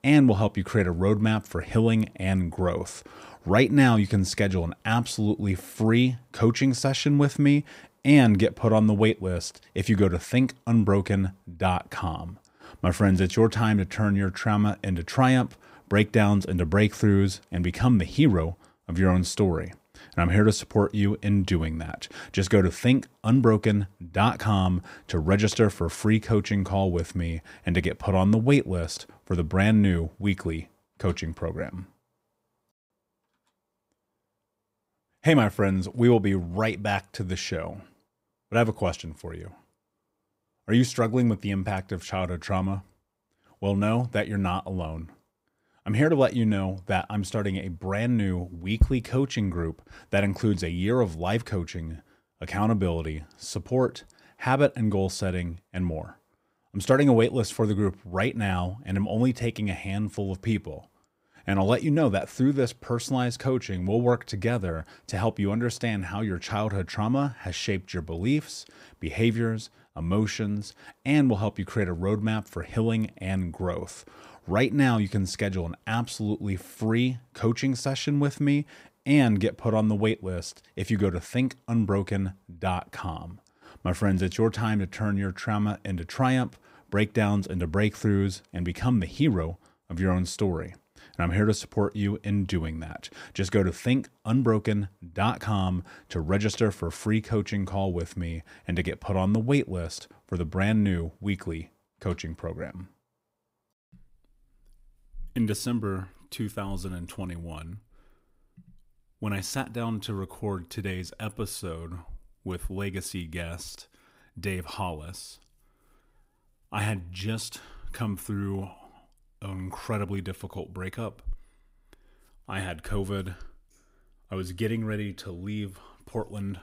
and will help you create a roadmap for healing and growth. Right now, you can schedule an absolutely free coaching session with me and get put on the wait list if you go to thinkunbroken.com. My friends, it's your time to turn your trauma into triumph, breakdowns into breakthroughs, and become the hero of your own story. And I'm here to support you in doing that. Just go to thinkunbroken.com to register for a free coaching call with me and to get put on the wait list for the brand new weekly coaching program. Hey, my friends, we will be right back to the show. But I have a question for you Are you struggling with the impact of childhood trauma? Well, know that you're not alone. I'm here to let you know that I'm starting a brand new weekly coaching group that includes a year of life coaching, accountability, support, habit and goal setting and more. I'm starting a waitlist for the group right now and I'm only taking a handful of people. And I'll let you know that through this personalized coaching, we'll work together to help you understand how your childhood trauma has shaped your beliefs, behaviors, Emotions, and will help you create a roadmap for healing and growth. Right now, you can schedule an absolutely free coaching session with me and get put on the wait list if you go to thinkunbroken.com. My friends, it's your time to turn your trauma into triumph, breakdowns into breakthroughs, and become the hero of your own story. I'm here to support you in doing that. Just go to thinkunbroken.com to register for a free coaching call with me and to get put on the wait list for the brand new weekly coaching program. In December 2021, when I sat down to record today's episode with legacy guest Dave Hollis, I had just come through an incredibly difficult breakup. I had COVID. I was getting ready to leave Portland,